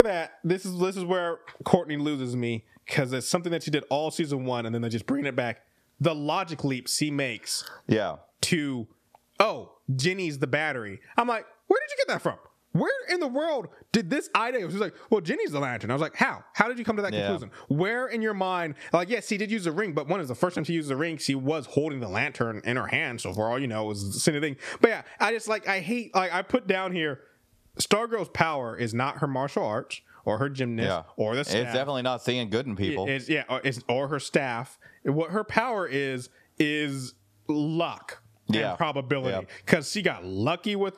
that, this is this is where Courtney loses me because it's something that she did all season one, and then they just bring it back. The logic leap she makes, yeah, to oh, Jenny's the battery. I'm like, where did you get that from? Where in the world did this idea? She was like, Well, Jenny's the lantern. I was like, How? How did you come to that conclusion? Yeah. Where in your mind, like, yes, he did use the ring, but one is the first time she used the ring, she was holding the lantern in her hand. So, for all you know, it was the same thing. But yeah, I just like, I hate, like, I put down here, Stargirl's power is not her martial arts or her gymnast, yeah. or the staff. It's definitely not seeing good in people. It's, yeah, or, it's, or her staff. What her power is, is luck yeah and probability because yeah. she got lucky with